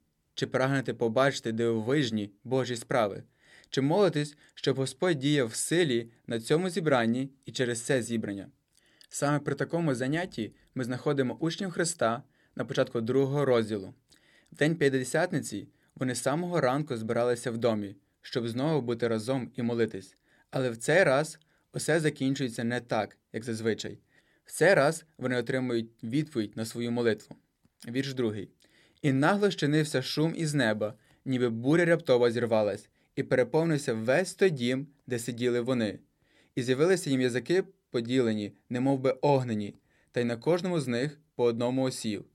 чи прагнете побачити дивовижні Божі справи, чи молитесь, щоб Господь діяв в силі на цьому зібранні і через це зібрання? Саме при такому занятті ми знаходимо учнів Христа на початку другого розділу, в день п'ятдесятниці вони самого ранку збиралися в домі, щоб знову бути разом і молитись, але в цей раз усе закінчується не так, як зазвичай цей раз вони отримують відповідь на свою молитву. Вірш другий і нагло щинився шум із неба, ніби буря раптово зірвалася, і переповнився весь той дім, де сиділи вони. І з'явилися їм язики, поділені, немов би огнені, та й на кожному з них по одному осів.